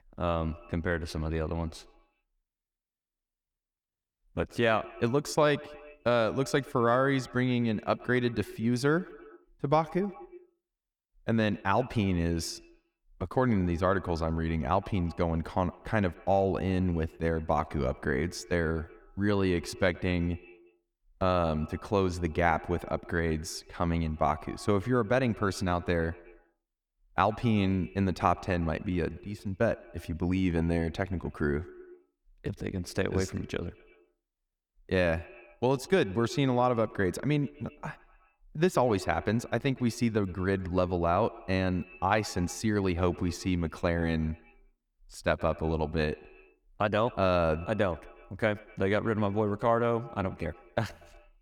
um, compared to some of the other ones. But yeah, it looks like. It uh, looks like Ferrari's bringing an upgraded diffuser to Baku. And then Alpine is, according to these articles I'm reading, Alpine's going con- kind of all in with their Baku upgrades. They're really expecting um, to close the gap with upgrades coming in Baku. So if you're a betting person out there, Alpine in the top 10 might be a decent bet if you believe in their technical crew. If they can stay away this... from each other. Yeah. Well, it's good. We're seeing a lot of upgrades. I mean, this always happens. I think we see the grid level out, and I sincerely hope we see McLaren step up a little bit. I don't. Uh, I don't. Okay. They got rid of my boy, Ricardo. I don't care.